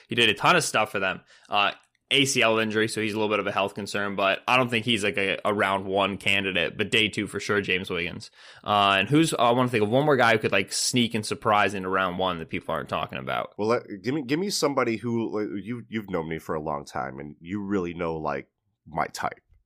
He did a ton of stuff for them. Uh, ACL injury, so he's a little bit of a health concern, but I don't think he's like a, a round one candidate. But day two for sure, James Wiggins. Uh, and who's uh, I want to think of one more guy who could like sneak and surprise into round one that people aren't talking about. Well, give me give me somebody who like, you you've known me for a long time and you really know like my type,